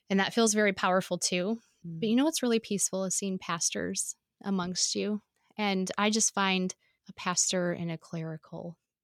And that feels very powerful too. But you know what's really peaceful is seeing pastors amongst you. And I just find a pastor in a clerical,